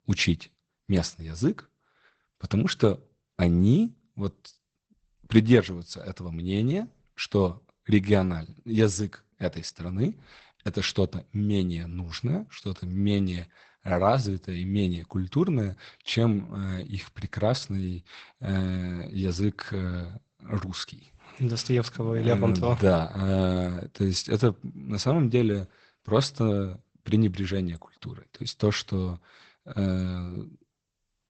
учить местный язык, потому что они вот придерживаются этого мнения, что региональный язык этой страны это что-то менее нужное, что-то менее развитое и менее культурное, чем э, их прекрасный э, язык э, русский Достоевского или э, Лебедева э, Да, э, то есть это на самом деле просто пренебрежение культуры. То есть то, что